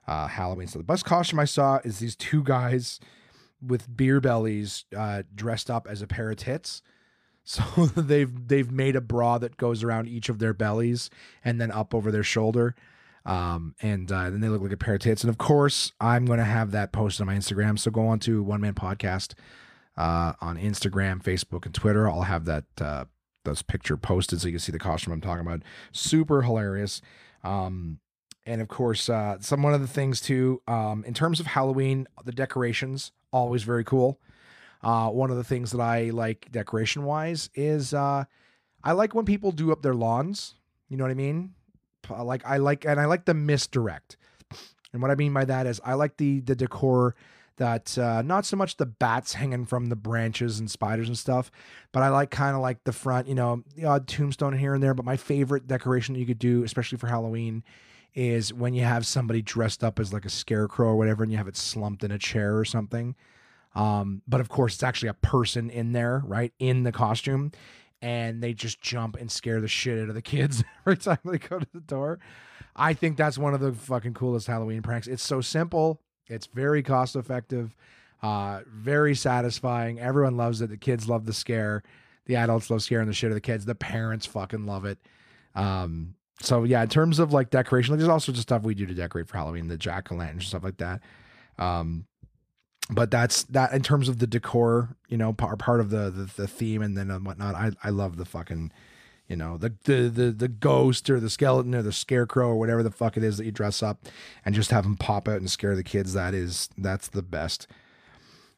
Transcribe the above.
uh, Halloween. So the best costume I saw is these two guys with beer bellies, uh, dressed up as a pair of tits. So they've, they've made a bra that goes around each of their bellies and then up over their shoulder. Um and uh then they look like a pair of tits. And of course I'm gonna have that posted on my Instagram. So go on to one man podcast uh on Instagram, Facebook, and Twitter. I'll have that uh those picture posted so you can see the costume I'm talking about. Super hilarious. Um and of course, uh some one of the things too, um in terms of Halloween, the decorations always very cool. Uh one of the things that I like decoration wise is uh I like when people do up their lawns, you know what I mean? like i like and i like the misdirect and what i mean by that is i like the the decor that uh not so much the bats hanging from the branches and spiders and stuff but i like kind of like the front you know the odd tombstone here and there but my favorite decoration that you could do especially for halloween is when you have somebody dressed up as like a scarecrow or whatever and you have it slumped in a chair or something um but of course it's actually a person in there right in the costume and they just jump and scare the shit out of the kids every time they go to the door i think that's one of the fucking coolest halloween pranks it's so simple it's very cost effective uh very satisfying everyone loves it the kids love the scare the adults love scaring the shit out of the kids the parents fucking love it um so yeah in terms of like decoration like there's all sorts of stuff we do to decorate for halloween the jack o' lanterns and stuff like that um but that's that in terms of the decor, you know, p- part of the, the the theme and then whatnot. I, I love the fucking, you know, the, the the the ghost or the skeleton or the scarecrow or whatever the fuck it is that you dress up and just have them pop out and scare the kids. That is that's the best.